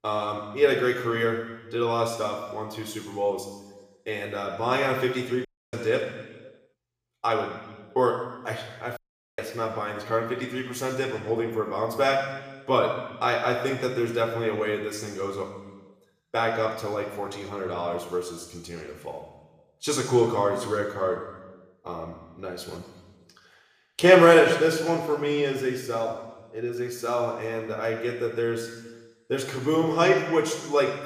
um, he had a great career did a lot of stuff won two super bowls and uh, buying on a 53% dip i would or i, I forgot yes i'm not buying this card on 53% dip i'm holding for a bounce back but I, I think that there's definitely a way this thing goes back up to like $1400 versus continuing to fall it's just a cool card it's a rare card um, nice one Cam Reddish, this one for me is a sell. It is a sell. And I get that there's there's kaboom hype, which like